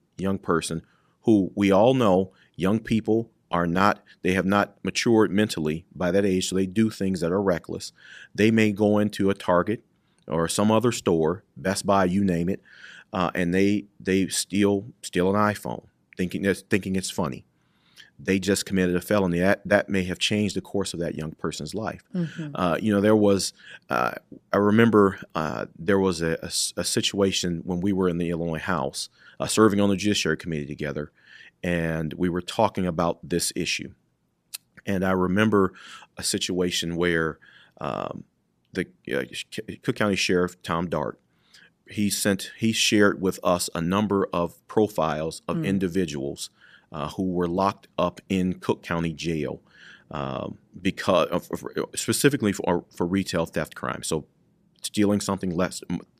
young person who we all know young people are not they have not matured mentally by that age so they do things that are reckless they may go into a target or some other store best buy you name it uh, and they they steal steal an iphone thinking thinking it's funny they just committed a felony that, that may have changed the course of that young person's life mm-hmm. uh, you know there was uh, i remember uh, there was a, a, a situation when we were in the illinois house uh, serving on the Judiciary Committee together, and we were talking about this issue, and I remember a situation where um, the uh, C- Cook County Sheriff Tom Dart he sent he shared with us a number of profiles of mm. individuals uh, who were locked up in Cook County Jail uh, because of, specifically for, for retail theft crime. so stealing something less